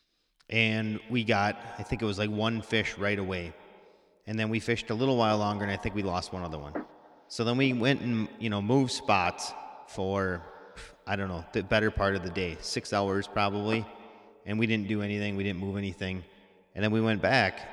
and we got I think it was like one fish right away, and then we fished a little while longer, and I think we lost one other one. So then we went and you know moved spots for I don't know the better part of the day, six hours probably, and we didn't do anything, we didn't move anything, and then we went back